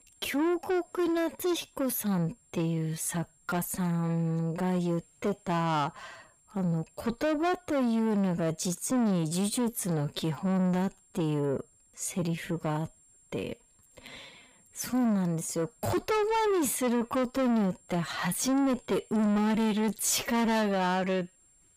京国夏彦さんっていう作家さんが言ってたあの言葉というのが実に呪術の基本だっていうセリフがあってそうなんですよ言葉だから一